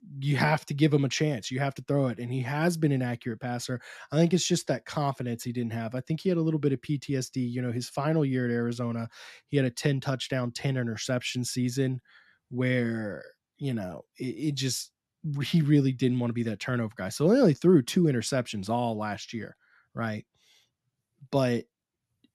you have to give him a chance you have to throw it and he has been an accurate passer I think it's just that confidence he didn't have I think he had a little bit of PTSD you know his final year at Arizona he had a 10 touchdown 10 interception season where you know it, it just he really didn't want to be that turnover guy, so he only threw two interceptions all last year, right? But